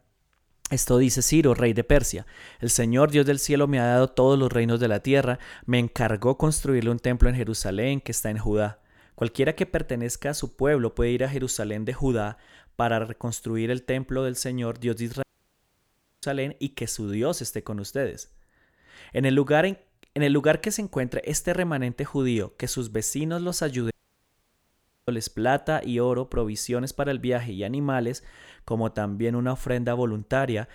Esto dice Ciro, rey de Persia. El Señor Dios del cielo me ha dado todos los reinos de la tierra, me encargó construirle un templo en Jerusalén, que está en Judá. Cualquiera que pertenezca a su pueblo puede ir a Jerusalén de Judá para reconstruir el templo del Señor Dios de Israel, Jerusalén, y que su Dios esté con ustedes. En el lugar en en el lugar que se encuentra este remanente judío, que sus vecinos los ayuden dándoles plata y oro, provisiones para el viaje y animales, como también una ofrenda voluntaria